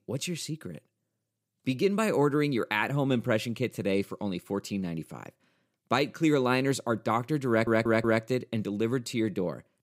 what's your secret begin by ordering your at-home impression kit today for only $14.95 bite clear aligners are doctor directed and delivered to your door